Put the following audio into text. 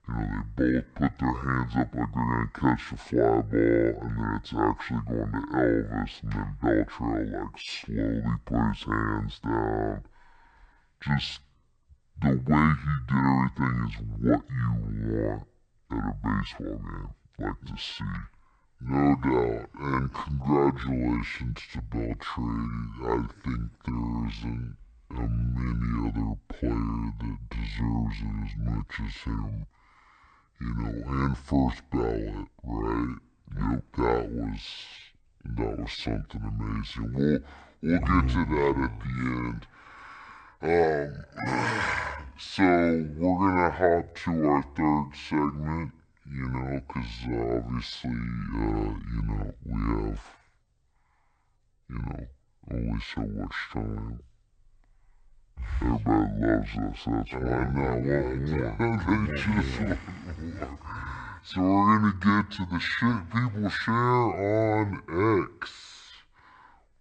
you know, they both put their hands up like they're gonna catch a fly ball, and then it's actually going to Elvis, and then Beltrail like slowly put his hands down. Just the way he did everything is what you want at a baseball game, like to see. No doubt, and congratulations to Beltray. I think there isn't any other player that deserves it as much as him, you know. And first ballot, right? Yep. Like that was that was something amazing. We'll we'll Real get to deserves. that at the end. Um, so we're gonna hop to our third segment, you know, because obviously, uh, you know, we have, you know, only so much time. Everybody loves us. That's why I I they want That's, more. They, they want just more. want more. So we're gonna get to the shit people share on X.